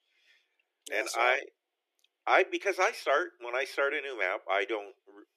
Yeah, and I. I, because I start when I start a new map, I don't.